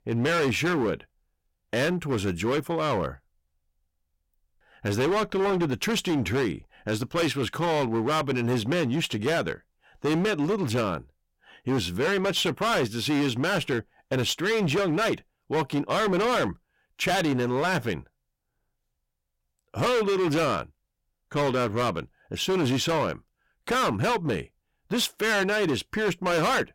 in merry Sherwood, and t'was a joyful hour. As they walked along to the trysting-tree, as the place was called where Robin and his men used to gather, they met Little John. He was very much surprised to see his master and a strange young knight, walking arm in arm, chatting and laughing. "'Ho, oh, Little John!' called out Robin, as soon as he saw him. "'Come, help me!' This fair knight has pierced my heart,